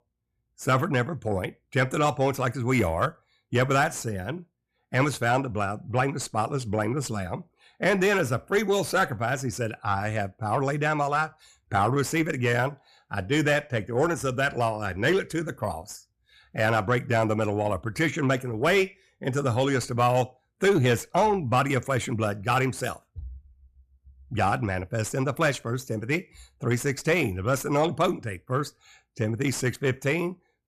suffered in every point, tempted all points, like as we are, yet without sin, and was found to blame the blameless, spotless, blameless lamb. And then as a free will sacrifice, he said, I have power to lay down my life, power to receive it again. I do that, take the ordinance of that law, and I nail it to the cross, and I break down the middle wall of partition, making a way into the holiest of all through his own body of flesh and blood, God himself. God manifests in the flesh, 1 Timothy 3.16. The blessed and only potentate, 1 Timothy 6.15,